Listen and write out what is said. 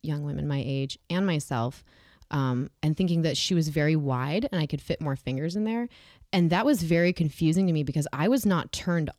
young women my age, and myself. Um, and thinking that she was very wide and I could fit more fingers in there. And that was very confusing to me because I was not turned